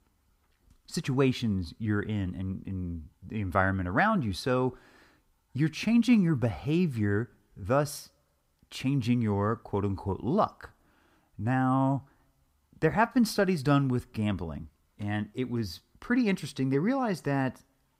situations you're in, and in, in the environment around you. So you're changing your behavior, thus changing your quote-unquote luck. Now there have been studies done with gambling, and it was pretty interesting. They realized that